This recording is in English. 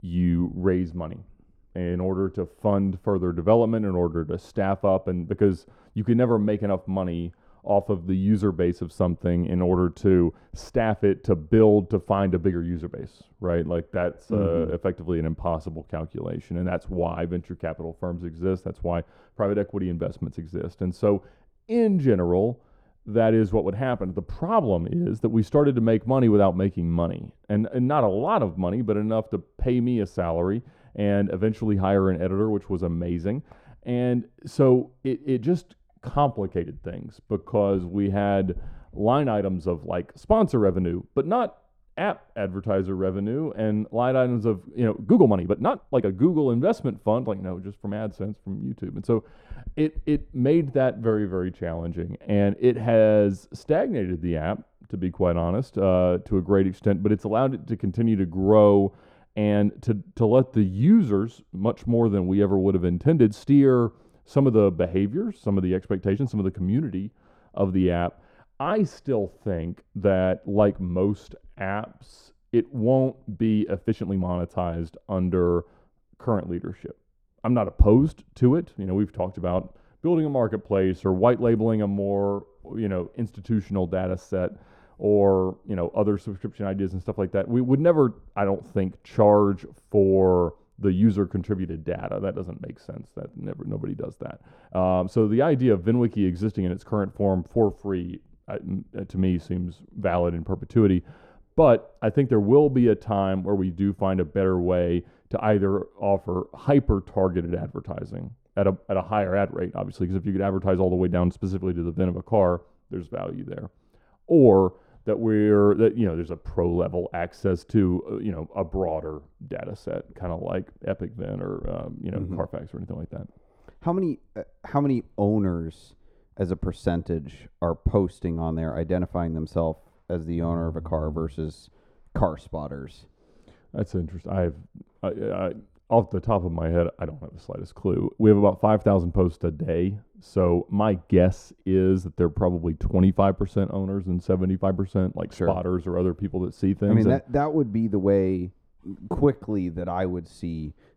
you raise money in order to fund further development, in order to staff up, and because you can never make enough money. Off of the user base of something in order to staff it to build to find a bigger user base, right? Like that's mm-hmm. uh, effectively an impossible calculation. And that's why venture capital firms exist. That's why private equity investments exist. And so, in general, that is what would happen. The problem is that we started to make money without making money and, and not a lot of money, but enough to pay me a salary and eventually hire an editor, which was amazing. And so, it, it just Complicated things because we had line items of like sponsor revenue, but not app advertiser revenue, and line items of you know Google money, but not like a Google investment fund. Like no, just from AdSense from YouTube, and so it it made that very very challenging, and it has stagnated the app, to be quite honest, uh, to a great extent. But it's allowed it to continue to grow and to, to let the users much more than we ever would have intended steer some of the behaviors some of the expectations some of the community of the app i still think that like most apps it won't be efficiently monetized under current leadership i'm not opposed to it you know we've talked about building a marketplace or white labeling a more you know institutional data set or you know other subscription ideas and stuff like that we would never i don't think charge for the user contributed data that doesn't make sense that never, nobody does that um, so the idea of vinwiki existing in its current form for free uh, to me seems valid in perpetuity but i think there will be a time where we do find a better way to either offer hyper targeted advertising at a, at a higher ad rate obviously because if you could advertise all the way down specifically to the vin of a car there's value there or that we're that you know there's a pro level access to uh, you know a broader data set kind of like epic vent or um, you know mm-hmm. carfax or anything like that how many uh, how many owners as a percentage are posting on there identifying themselves as the owner of a car versus car spotters that's interesting i've I, I, off the top of my head i don't have the slightest clue we have about 5000 posts a day so my guess is that they're probably 25% owners and 75% like spotters sure. or other people that see things. I mean and- that, that would be the way quickly that I would see